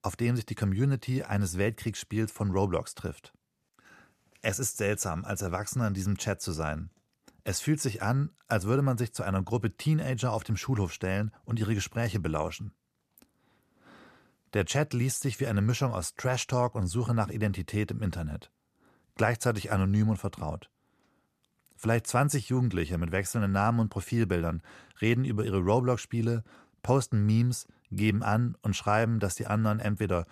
auf dem sich die Community eines Weltkriegsspiels von Roblox trifft. Es ist seltsam, als Erwachsener in diesem Chat zu sein. Es fühlt sich an, als würde man sich zu einer Gruppe Teenager auf dem Schulhof stellen und ihre Gespräche belauschen. Der Chat liest sich wie eine Mischung aus Trash Talk und Suche nach Identität im Internet. Gleichzeitig anonym und vertraut. Vielleicht 20 Jugendliche mit wechselnden Namen und Profilbildern reden über ihre Roblox-Spiele, posten Memes, geben an und schreiben, dass die anderen entweder